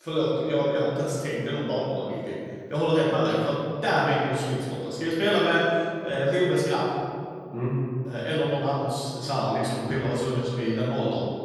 förlåt, jag, jag har inte ens tänkt i de banorna riktigt. Jag håller helt med dig, för att där är nog sweet spoten. Ska jag spela med eh, Loves grabb, mm. eh, eller någon annans polare och så, här, liksom, unge som är i den åldern,